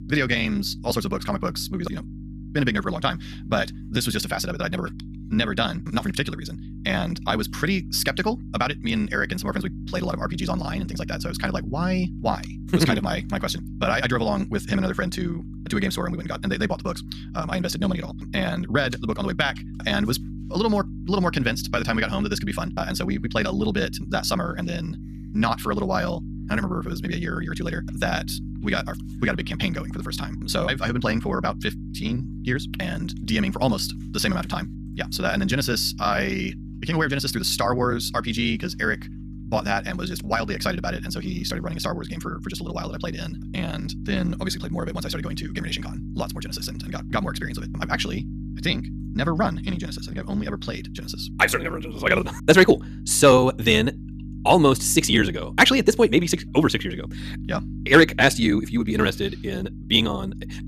video games all sorts of books comic books movies you know been a big nerd for a long time but this was just a facet of it that i'd never never done not for any particular reason and i was pretty skeptical about it, me and Eric and some of our friends, we played a lot of RPGs online and things like that. So I was kind of like, "Why? Why?" was kind of my my question. But I, I drove along with him and another friend to to a game store, and we went and got and they, they bought the books. Um, I invested no money at all and read the book on the way back and was a little more a little more convinced by the time we got home that this could be fun. Uh, and so we we played a little bit that summer, and then not for a little while i don't remember if it was maybe a year or a year or two later that we got our we got a big campaign going for the first time so i've i have been playing for about 15 years and dming for almost the same amount of time yeah so that and then genesis i became aware of genesis through the star wars rpg because eric bought that and was just wildly excited about it and so he started running a Star Wars game for for just a little while that I played in and then obviously played more of it once I started going to Gamer nation Con lots more Genesis and and got got more experience of it um, I've actually I think never run any Genesis I think I've only ever played Genesis I've certainly never run Genesis so I got another That's very cool so then almost six years ago actually at this point maybe six over six years ago yeah eric asked you if you would be interested in being on